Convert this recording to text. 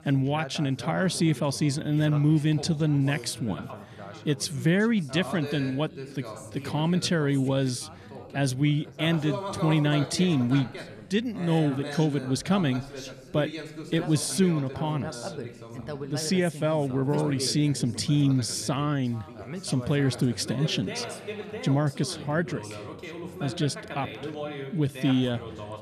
and watch an entire cfl season and then move into the next one. it's very different than what the, the commentary was as we ended 2019. we didn't know that covid was coming, but it was soon upon us. the cfl, we're already seeing some teams sign some players to extensions. Jamarcus Hardrick has just upped with the uh,